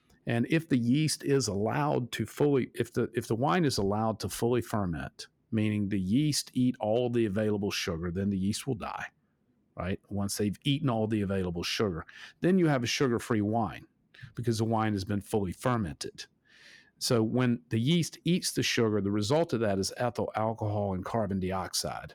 And if the yeast is allowed to fully if the if the wine is allowed to fully ferment, meaning the yeast eat all the available sugar, then the yeast will die. Right? Once they've eaten all the available sugar, then you have a sugar free wine because the wine has been fully fermented. So when the yeast eats the sugar, the result of that is ethyl alcohol and carbon dioxide.